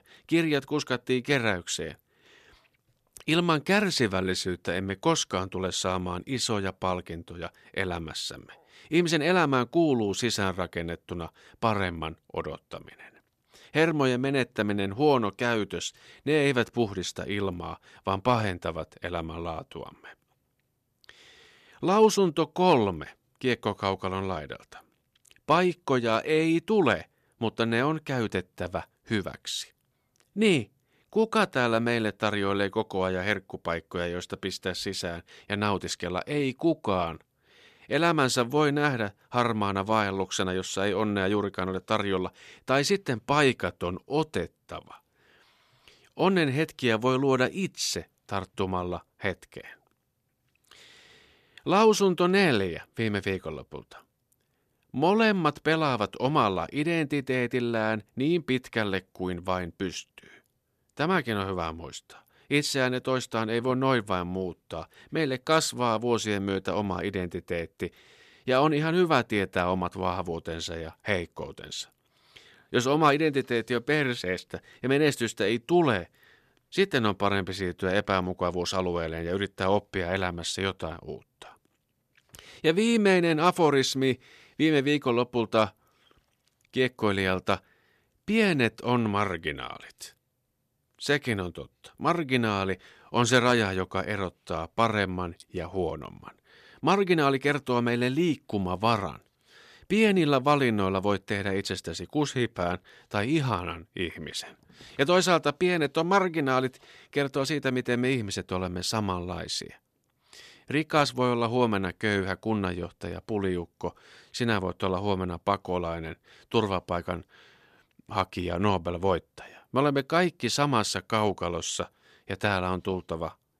Kirjat kuskattiin keräykseen. Ilman kärsivällisyyttä emme koskaan tule saamaan isoja palkintoja elämässämme. Ihmisen elämään kuuluu sisäänrakennettuna paremman odottaminen. Hermojen menettäminen, huono käytös, ne eivät puhdista ilmaa, vaan pahentavat elämän laatuamme. Lausunto kolme kiekkokaukalon laidalta. Paikkoja ei tule, mutta ne on käytettävä hyväksi. Niin, Kuka täällä meille tarjoilee koko ajan herkkupaikkoja, joista pistää sisään ja nautiskella? Ei kukaan. Elämänsä voi nähdä harmaana vaelluksena, jossa ei onnea juurikaan ole tarjolla, tai sitten paikat on otettava. Onnen hetkiä voi luoda itse tarttumalla hetkeen. Lausunto neljä viime viikonlopulta. Molemmat pelaavat omalla identiteetillään niin pitkälle kuin vain pystyy. Tämäkin on hyvä muistaa. Itseään ja toistaan ei voi noin vain muuttaa. Meille kasvaa vuosien myötä oma identiteetti ja on ihan hyvä tietää omat vahvuutensa ja heikkoutensa. Jos oma identiteetti on perseestä ja menestystä ei tule, sitten on parempi siirtyä epämukavuusalueelle ja yrittää oppia elämässä jotain uutta. Ja viimeinen aforismi viime viikon lopulta kiekkoilijalta. Pienet on marginaalit. Sekin on totta. Marginaali on se raja, joka erottaa paremman ja huonomman. Marginaali kertoo meille liikkumavaran. Pienillä valinnoilla voit tehdä itsestäsi kushipään tai ihanan ihmisen. Ja toisaalta pienet on marginaalit kertoo siitä, miten me ihmiset olemme samanlaisia. Rikas voi olla huomenna köyhä kunnanjohtaja Puliukko. Sinä voit olla huomenna pakolainen, turvapaikan hakija, Nobel-voittaja. Me olemme kaikki samassa kaukalossa ja täällä on tultava